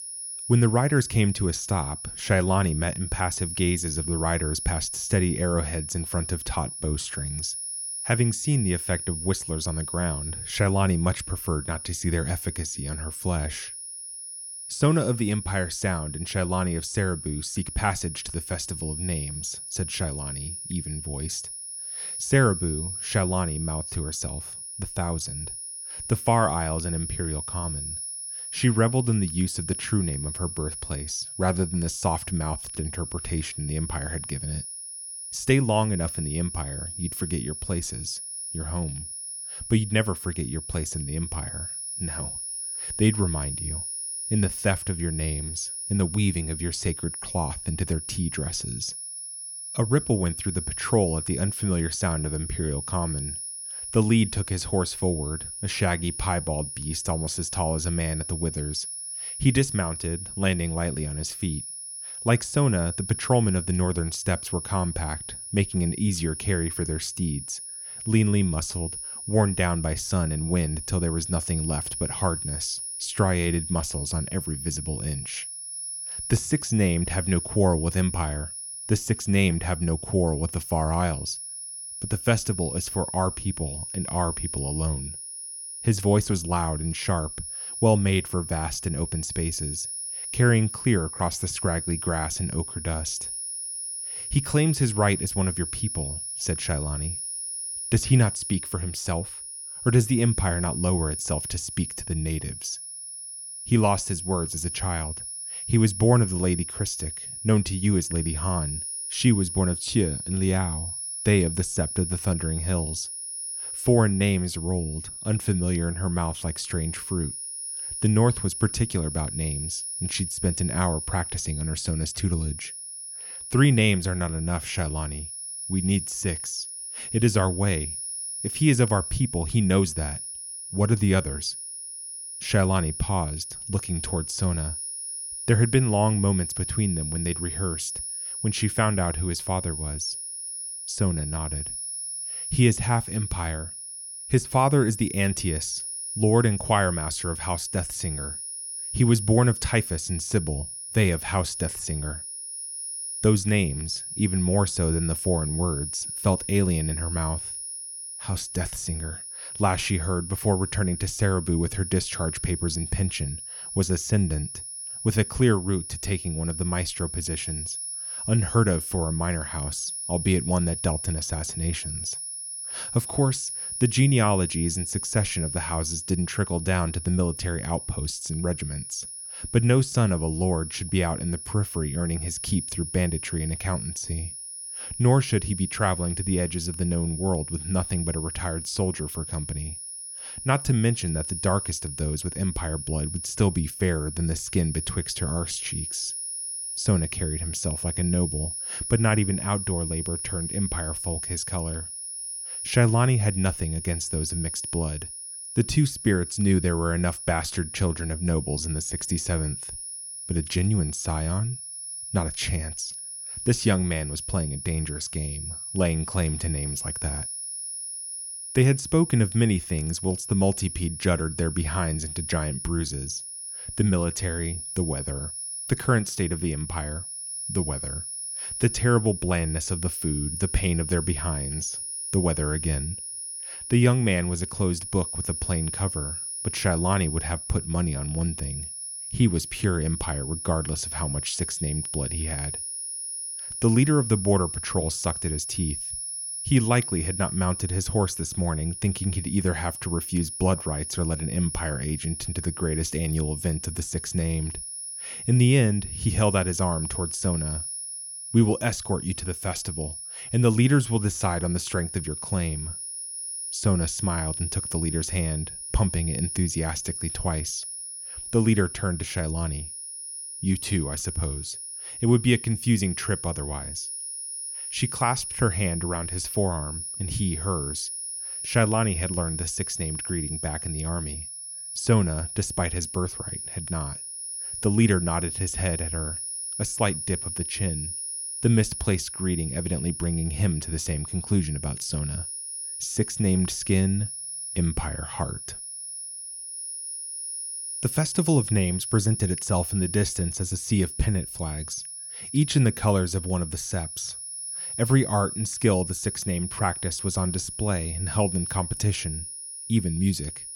when the riders came to a stop, shylani met impassive gazes of the riders past steady arrowheads in front of taut bowstrings. Having seen the effect of whistlers on the ground, Shailani much preferred not to see their efficacy on her flesh. "Sona of the Empire Sound and Shailani of Sarabu seek passage to the Festival of Names," said Shailani, even voiced. "Sarabu," Shailani mouthed to herself, "the thousand, the far isles and imperial common." She revelled in the use of the true name of her birthplace, rather than the soft-mouthed interpretation the empire had given it. Stay long enough in the Empire, you'd forget your places, your home. But you'd never forget your place in the Empire, no. They'd remind you, in the theft of your names, in the weaving of your sacred cloth into their tea dresses. A ripple went through the patrol at the unfamiliar sound of Imperial Common. The lead took his horse forward, a shaggy, piebald beast almost as tall as a man at the withers. He dismounted, landing lightly on his feet. Like Sona, the patrolmen of the northern steppes were compact, making an easier carry for their steeds, leanly muscled, worn down by sun and wind till there was nothing left but hardness, striated muscles on every visible inch. The Six Named have no quarrel with Empire. The Six Named have no quarrel with the Far Isles. But the festival is for our people and our people alone. His voice was loud and sharp, well made for vast and open spaces. Carrying clear across the scraggly grass and ochre dust, he claims his right as one of your people," said Shilani. "Does he not speak for himself, or does the empire not lower itself to speak to the natives?" He lost his words as a child. He was born of the Lady Christic, known to you as Lady Han. She was born of Chia and Liao. They of the sept of the Thundering Hills. Foreign names rolled, unfamiliar in her mouth like strange fruit. The North was particular about names, and she'd spent an hour practicing on her Sona's tutelage. Three names are not enough, Shailani. We need six. It is our way. If he is of our people, he knows that. What are the others? Shailani paused, looking towards Sona. There had been long moments between them when they'd rehearsed, when she found out who his father was. Sona nodded. He is half Empire. His father is the Antaeus, Lord and choirmaster of House Deathsinger. He was born of Typhus and Sybil, they of House Deathsinger. Those names, even more so than the foreign words, felt alien in her mouth. House Deathsinger, last she heard before returning to Sarabu with her discharge papers and pension, was ascendant, with a clear route to taking one of the maestro positions, unheard of for a minor house, albeit one that dealt in assassinations. Of course, the genealogies and succession of the houses didn't trickle down to the military outposts and regiments, but no son of a lord should be out in the periphery earning his keep through banditry and accountancy, nor should he be traveling to the edges of the known world with nothing but a retired soldier for company, not to mention that the darkest of those with empire blood would still be fairer than the skin betwixt her arse cheeks. Sona carried himself like a noble, but not even outdoor labor turned empire folk his color. Shylani had nothing against those of mixed blood. The two spirits knew there were enough bastard children of nobles in the sixty seventh. But a genuine scion? Not a chance. This young man was playing a dangerous game, laying claim to names like that. They had spoken of many things whilst the multipede juttered their behinds into giant bruises. The military, the weather. The current state of the empire, the weather. The terrible blandness of the food, the pain of their behinds. The weather again. The young man was a closed book with a plain cover, but Shailani would have put money on one thing. He was pure empire regardless of how much Six Named blood he had. The leader of the Border Patrol sucked at his teeth. He likely had not mounted his horse this morning thinking he'd either have to refuse blood rights or let an empire agent into the greatest annual event of the Six Named. In the end, he held out his arm toward Sona. We will escort you to the festival, and the leaders will decide on the strength of your claim. Sona smiled and took the leader's hand, pumping it enthusiastically twice. The leader turned to Shylani. You too, I suppose. It would be a confusing trip otherwise. She clasped her hand around his forearm, and he hers. Shylani had learned the six named greeting back in the army. Sona, despite his birthright, had not. The leader nodded his head at her, a slight dip of the chin. The misplaced greeting evidently bringing him to the same conclusion about Sona. Six named skin, Empire heart. The festival of names presented itself in the distance as a sea of pennant flags, each in the colors of one of the seps. Every art and skill the six named practiced was on display and held in competition, even music.